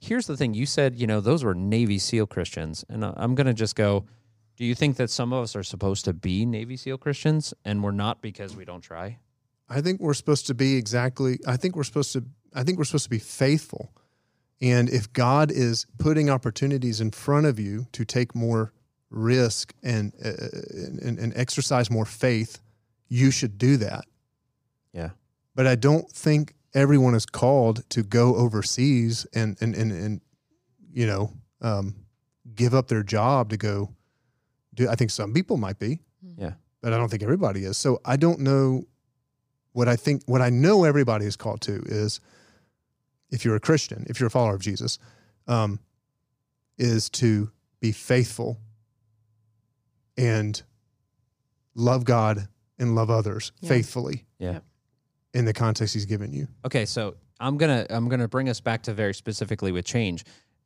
here's the thing you said you know those were Navy seal Christians and I'm gonna just go, do you think that some of us are supposed to be Navy seal Christians and we're not because we don't try I think we're supposed to be exactly I think we're supposed to I think we're supposed to be faithful and if God is putting opportunities in front of you to take more risk and uh, and, and exercise more faith, you should do that yeah but i don't think everyone is called to go overseas and and and, and you know um, give up their job to go do i think some people might be yeah but i don't think everybody is so i don't know what i think what i know everybody is called to is if you're a christian if you're a follower of jesus um, is to be faithful and love god and love others yeah. faithfully yeah, yeah in the context he's given you okay so i'm gonna i'm gonna bring us back to very specifically with change